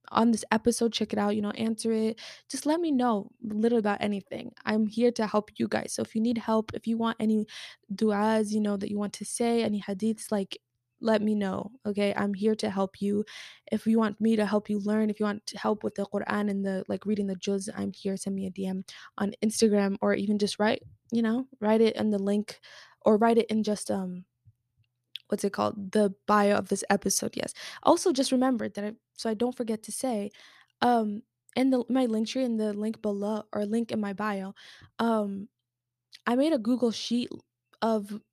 on this episode check it out you know answer it just let me know a little about anything i'm here to help you guys so if you need help if you want any duas you know that you want to say any hadiths like let me know okay i'm here to help you if you want me to help you learn if you want to help with the quran and the like reading the juz i'm here send me a dm on instagram or even just write you know write it in the link or write it in just um What's it called the bio of this episode? Yes. Also, just remember that I, so I don't forget to say, um, in the, my link tree in the link below or link in my bio, um, I made a Google sheet of